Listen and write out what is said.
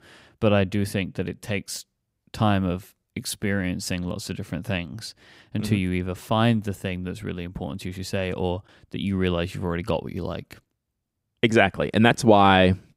but I do think that it takes time of Experiencing lots of different things until mm-hmm. you either find the thing that's really important to you, as you say, or that you realize you've already got what you like. Exactly. And that's why